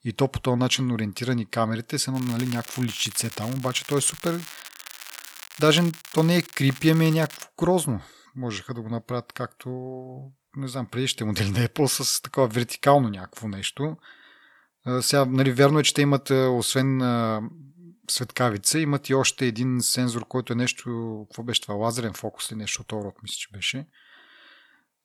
и то по този начин ориентирани камерите са на нали, някакво личице там, обаче то е супер. Даже то не е крипи, ми е някакво грозно. Можеха да го направят както, не знам, преди ще модели на Apple с такова вертикално някакво нещо. Сега, нали, верно е, че те имат, освен а, светкавица, имат и още един сензор, който е нещо, какво беше това, лазерен фокус или нещо, от род, мисля, че беше.